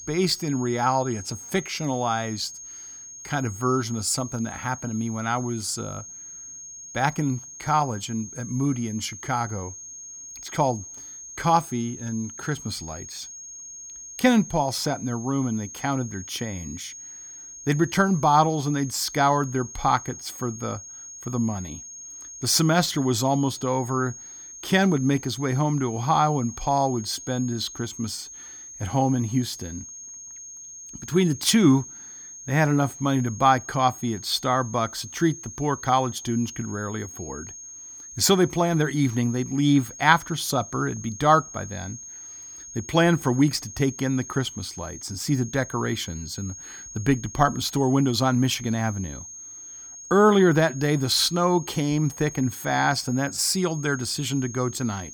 based in reality it's a fictionalized kind of version of something that happened to me when i was uh, back in college in, at moody in chicago it's called coffee and christmas lights ken and paul sat in their room and they counted their change they'd returned bottles and they'd scoured their pockets for the for the money the semester was almost over. Ken would make his way home to Ohio and Paul would spend his Christmas at home in Houston. Between the two, they had enough money to buy coffee at Starbucks, a treat the poor college students could rarely afford. And so they planned their evening. They'd leave after supper, it'd be dark by then. They planned for weeks to take in the Christmas lights and see the decorations and the big department store windows on Michigan Avenue. Earlier that day, the snow came thick and fast, and that sealed their decision to go